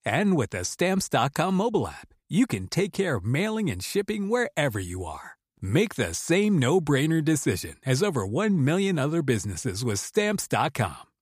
And with the Stamps.com mobile app, you can take care of mailing and shipping wherever you are. Make the same no brainer decision as over 1 million other businesses with Stamps.com.